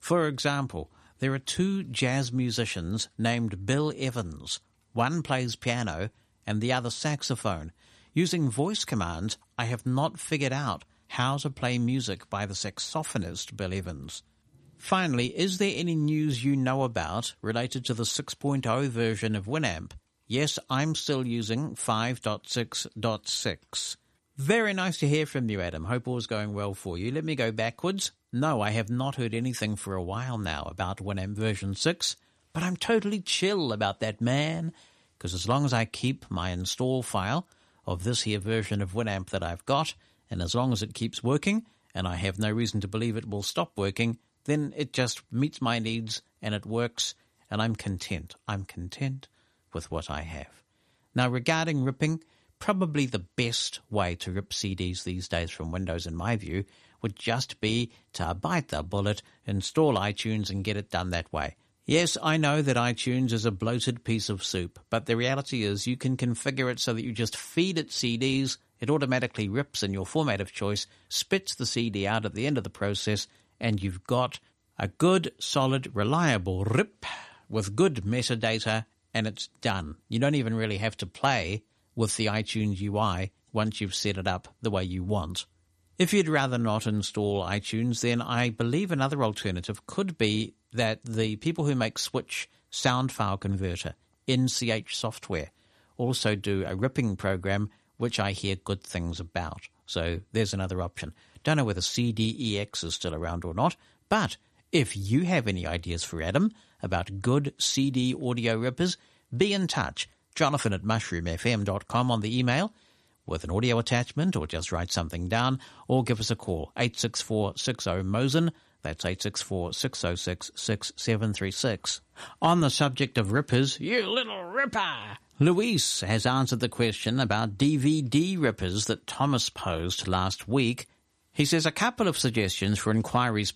for example, there are two jazz musicians named Bill Evans. One plays piano and the other saxophone. Using voice commands, I have not figured out how to play music by the saxophonist Bill Evans. Finally, is there any news you know about related to the 6.0 version of Winamp? Yes, I'm still using 5.6.6. Very nice to hear from you, Adam. Hope all's going well for you. Let me go backwards. No, I have not heard anything for a while now about Winamp version six. But I'm totally chill about that man, because as long as I keep my install file of this here version of Winamp that I've got, and as long as it keeps working, and I have no reason to believe it will stop working. Then it just meets my needs and it works, and I'm content. I'm content with what I have. Now, regarding ripping, probably the best way to rip CDs these days from Windows, in my view, would just be to bite the bullet, install iTunes, and get it done that way. Yes, I know that iTunes is a bloated piece of soup, but the reality is you can configure it so that you just feed it CDs, it automatically rips in your format of choice, spits the CD out at the end of the process, and you've got a good, solid, reliable rip with good metadata, and it's done. You don't even really have to play with the iTunes UI once you've set it up the way you want. If you'd rather not install iTunes, then I believe another alternative could be that the people who make Switch Sound File Converter, NCH Software, also do a ripping program, which I hear good things about. So there's another option. Don't know whether CDEX is still around or not, but if you have any ideas for Adam about good CD audio rippers, be in touch. Jonathan at mushroomfm.com on the email with an audio attachment or just write something down or give us a call 86460 Mosin that's 864606736. On the subject of Rippers, you little Ripper! Luis has answered the question about DVD rippers that Thomas posed last week. He says a couple of suggestions for inquiries